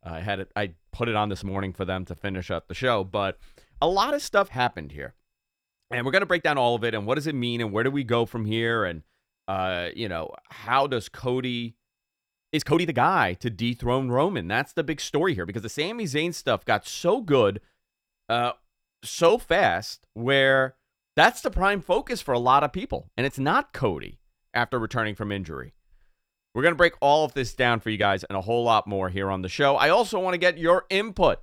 Uh, I had it I put it on this morning for them to finish up the show, but a lot of stuff happened here. And we're going to break down all of it and what does it mean and where do we go from here and uh you know, how does Cody is Cody the guy to dethrone Roman? That's the big story here because the Sami Zayn stuff got so good uh so fast where that's the prime focus for a lot of people. And it's not Cody after returning from injury. We're going to break all of this down for you guys and a whole lot more here on the show. I also want to get your input.